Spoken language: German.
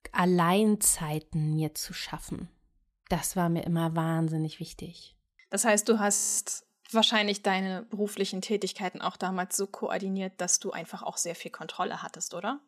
Alleinzeiten mir zu schaffen, das war mir immer wahnsinnig wichtig. Das heißt, du hast wahrscheinlich deine beruflichen Tätigkeiten auch damals so koordiniert, dass du einfach auch sehr viel Kontrolle hattest, oder?